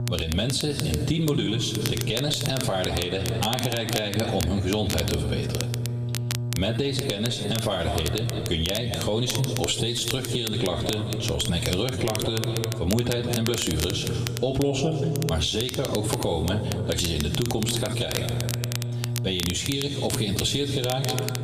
Waarin mensen in 10 modules de kennis en vaardigheden aangereikt krijgen om hun gezondheid te verbeteren. Met deze kennis en vaardigheden kun jij chronische of steeds terugkerende klachten, zoals nek- en rugklachten, vermoeidheid en blessures, oplossen, maar zeker ook voorkomen dat je ze in de toekomst gaat krijgen. Ben je nieuwsgierig of geïnteresseerd geraakt